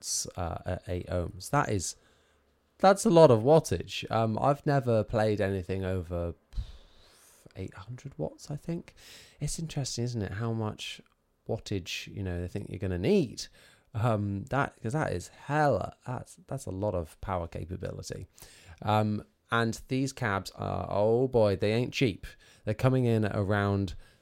uh, at 8 ohms. That is, that's a lot of wattage. Um, I've never played anything over 800 watts. I think it's interesting, isn't it? How much wattage you know they think you're going to need. Um that because that is hella that's that's a lot of power capability. Um and these cabs are oh boy, they ain't cheap. They're coming in at around